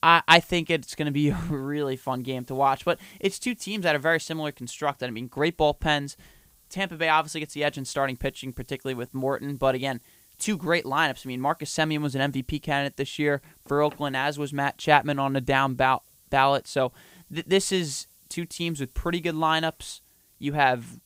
I, I think it's gonna be a really fun game to watch. But it's two teams that are very similar construct. I mean great ball pens. Tampa Bay obviously gets the edge in starting pitching, particularly with Morton, but again, Two great lineups. I mean, Marcus Semyon was an MVP candidate this year for Oakland, as was Matt Chapman on the down ba- ballot. So th- this is two teams with pretty good lineups. You have